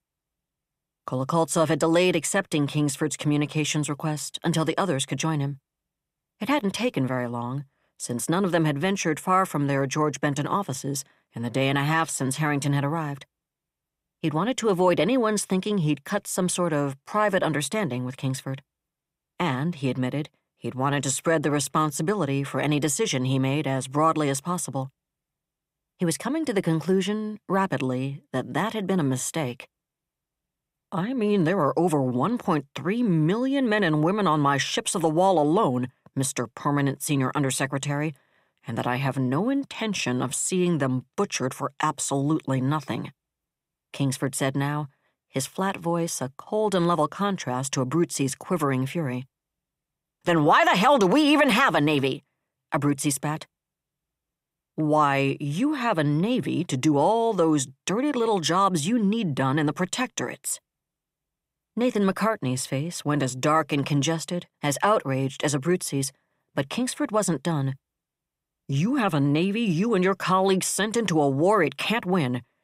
Kolokoltsov had delayed accepting Kingsford's communications request until the others could join him. It hadn't taken very long. Since none of them had ventured far from their George Benton offices in the day and a half since Harrington had arrived. He'd wanted to avoid anyone's thinking he'd cut some sort of private understanding with Kingsford. And, he admitted, he'd wanted to spread the responsibility for any decision he made as broadly as possible. He was coming to the conclusion, rapidly, that that had been a mistake. I mean, there are over 1.3 million men and women on my ships of the wall alone. Mr. Permanent Senior Undersecretary, and that I have no intention of seeing them butchered for absolutely nothing. Kingsford said now, his flat voice a cold and level contrast to Abruzzi's quivering fury. Then why the hell do we even have a Navy? Abruzzi spat. Why, you have a Navy to do all those dirty little jobs you need done in the Protectorates. Nathan McCartney's face went as dark and congested, as outraged as a but Kingsford wasn't done. You have a Navy you and your colleagues sent into a war it can't win.